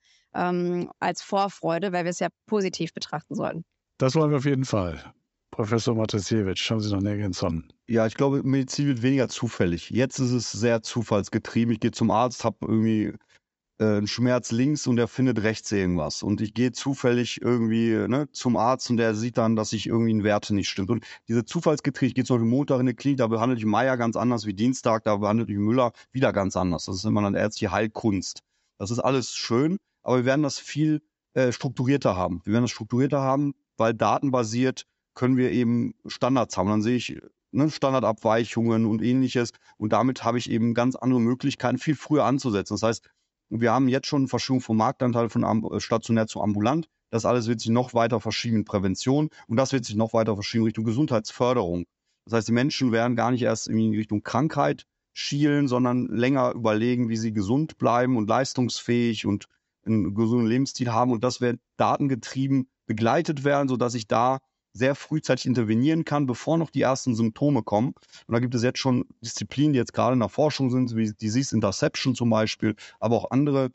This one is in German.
ähm, als Vorfreude, weil wir es ja positiv betrachten sollten. Das wollen wir auf jeden Fall. Professor Matasiewicz, schauen Sie noch näher Ja, ich glaube, Medizin wird weniger zufällig. Jetzt ist es sehr zufallsgetrieben. Ich gehe zum Arzt, habe irgendwie ein Schmerz links und der findet rechts irgendwas. Und ich gehe zufällig irgendwie ne zum Arzt und der sieht dann, dass ich irgendwie in Werte nicht stimmt Und diese Zufallsgetriebe, ich gehe zum Beispiel Montag in die Klinik, da behandelt ich Meier ganz anders wie Dienstag, da behandelt ich Müller wieder ganz anders. Das ist immer eine ärztliche Heilkunst. Das ist alles schön, aber wir werden das viel äh, strukturierter haben. Wir werden das strukturierter haben, weil datenbasiert können wir eben Standards haben. Dann sehe ich ne, Standardabweichungen und ähnliches und damit habe ich eben ganz andere Möglichkeiten, viel früher anzusetzen. Das heißt, und wir haben jetzt schon Verschiebung vom Marktanteil von am, äh, stationär zu ambulant. Das alles wird sich noch weiter verschieben in Prävention. Und das wird sich noch weiter verschieben Richtung Gesundheitsförderung. Das heißt, die Menschen werden gar nicht erst in Richtung Krankheit schielen, sondern länger überlegen, wie sie gesund bleiben und leistungsfähig und einen gesunden Lebensstil haben. Und das wird datengetrieben begleitet werden, sodass ich da sehr frühzeitig intervenieren kann, bevor noch die ersten Symptome kommen. Und da gibt es jetzt schon Disziplinen, die jetzt gerade in der Forschung sind, wie Disease Interception zum Beispiel, aber auch andere